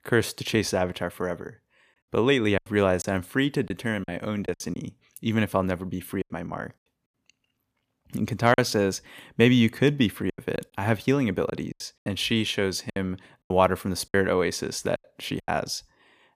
cursed to chase the avatar forever. But lately, I've realized that I'm free to determine my own destiny, even if I'll never be free of my mark. And Katara says, Maybe you could be free of it. I have healing abilities. And she shows him the water from the spirit oasis that she has.